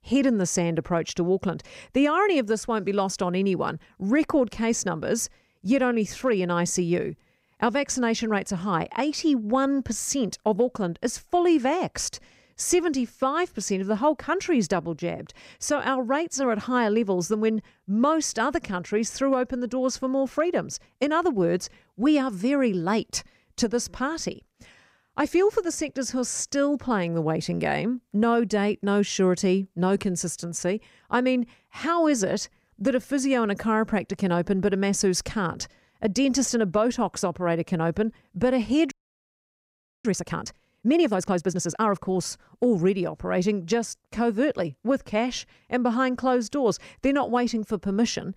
head in the sand approach to Auckland. The irony of this won't be lost on anyone. Record case numbers, yet only three in ICU. Our vaccination rates are high. 81% of Auckland is fully vaxxed. 75% of the whole country is double jabbed. So our rates are at higher levels than when most other countries threw open the doors for more freedoms. In other words, we are very late to this party. I feel for the sectors who are still playing the waiting game no date, no surety, no consistency. I mean, how is it that a physio and a chiropractor can open but a masseuse can't? A dentist and a botox operator can open but a hairdresser can't? Many of those closed businesses are, of course, already operating just covertly with cash and behind closed doors. They're not waiting for permission